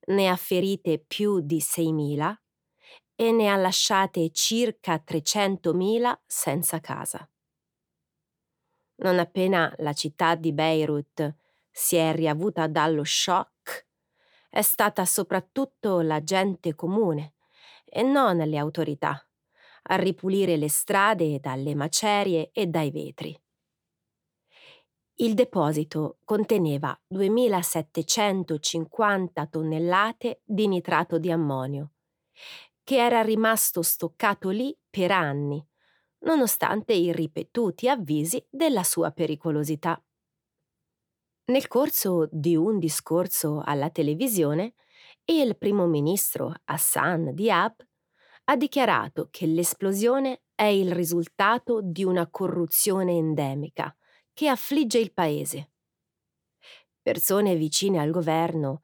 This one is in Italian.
ne ha ferite più di 6.000 e ne ha lasciate circa 300.000 senza casa. Non appena la città di Beirut si è riavuta dallo shock, è stata soprattutto la gente comune e non le autorità. A ripulire le strade dalle macerie e dai vetri. Il deposito conteneva 2750 tonnellate di nitrato di ammonio, che era rimasto stoccato lì per anni, nonostante i ripetuti avvisi della sua pericolosità. Nel corso di un discorso alla televisione, il primo ministro Hassan Diab ha dichiarato che l'esplosione è il risultato di una corruzione endemica che affligge il paese. Persone vicine al governo